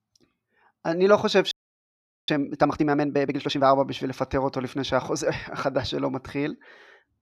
אני לא חושב שאתה מחתים מאמן בגיל 34 בשביל לפטר אותו לפני שהחוזה החדש שלו מתחיל.